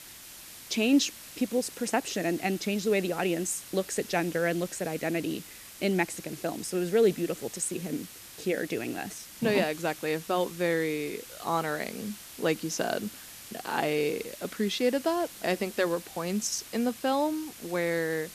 change people's perception and, and change the way the audience looks at gender and looks at identity in mexican films so it was really beautiful to see him here doing this no yeah exactly it felt very honoring like you said i appreciated that i think there were points in the film where